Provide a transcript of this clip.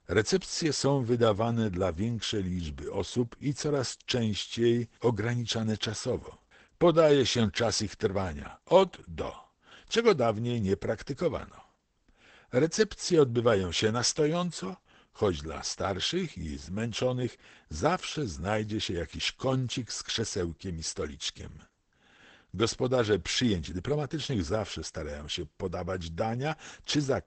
Recepcje są wydawane dla większej liczby osób i coraz częściej ograniczane czasowo. Podaje się czas ich trwania: od do, czego dawniej nie praktykowano. Recepcje odbywają się na stojąco. Choć dla starszych i zmęczonych, zawsze znajdzie się jakiś kącik z krzesełkiem i stoliczkiem. Gospodarze przyjęć dyplomatycznych zawsze starają się podawać dania czy